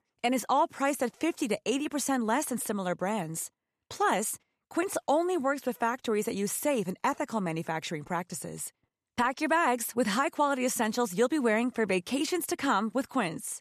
And is all priced at 50 to 80% less than similar brands. Plus, Quince only works with factories that use safe and ethical manufacturing practices. Pack your bags with high quality essentials you'll be wearing for vacations to come with Quince.